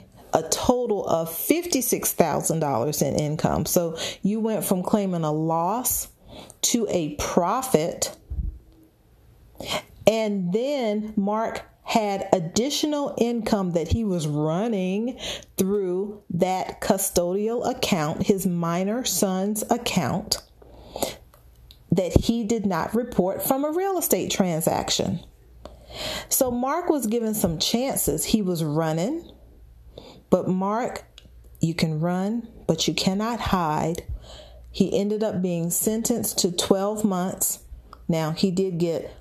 a total of $56,000 in income. So you went from claiming a loss to a profit. And then Mark had additional income that he was running through that custodial account his minor son's account that he did not report from a real estate transaction so mark was given some chances he was running but mark you can run but you cannot hide he ended up being sentenced to 12 months now he did get